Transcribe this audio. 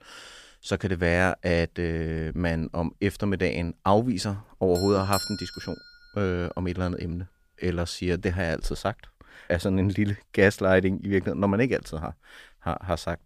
så kan det være, at øh, man om eftermiddagen afviser overhovedet at have haft en diskussion øh, om et eller andet emne, eller siger, det har jeg altid sagt, er sådan altså en lille gaslighting i virkeligheden, når man ikke altid har, har, har sagt